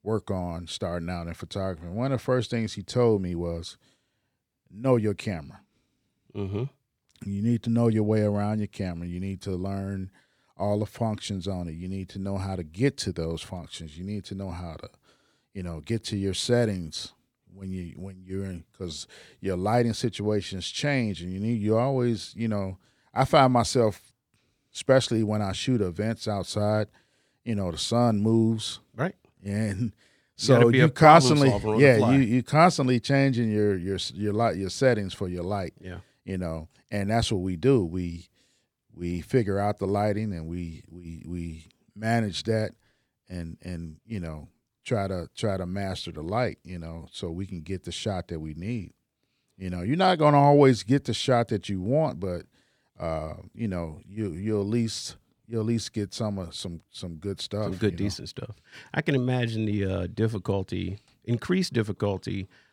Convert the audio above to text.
work on starting out in photography. And one of the first things he told me was know your camera. Mhm you need to know your way around your camera you need to learn all the functions on it you need to know how to get to those functions you need to know how to you know get to your settings when you when you're in because your lighting situations change and you need you always you know I find myself especially when I shoot events outside you know the sun moves right and so you, you constantly level, yeah you're you constantly changing your your your light your settings for your light yeah you know and that's what we do we we figure out the lighting and we we we manage that and and you know try to try to master the light you know so we can get the shot that we need you know you're not going to always get the shot that you want but uh you know you you'll at least you'll at least get some of uh, some some good stuff some good decent know? stuff i can imagine the uh difficulty increased difficulty